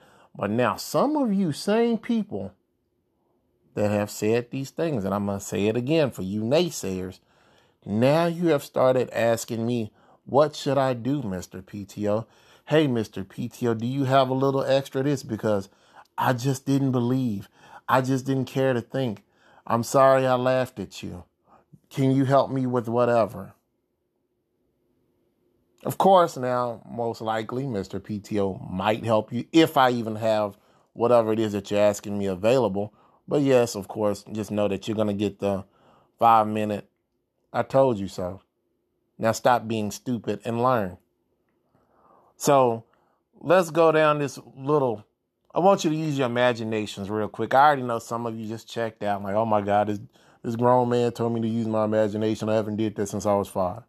But now, some of you same people that have said these things, and I'm going to say it again for you naysayers. Now, you have started asking me, what should I do, Mr. PTO? Hey, Mr. PTO, do you have a little extra this? Because I just didn't believe. I just didn't care to think. I'm sorry I laughed at you. Can you help me with whatever? Of course, now most likely Mr. PTO might help you if I even have whatever it is that you're asking me available. But yes, of course, just know that you're gonna get the five minute I told you so. Now stop being stupid and learn. So let's go down this little, I want you to use your imaginations real quick. I already know some of you just checked out. I'm like, oh my God, this this grown man told me to use my imagination. I haven't did this since I was five.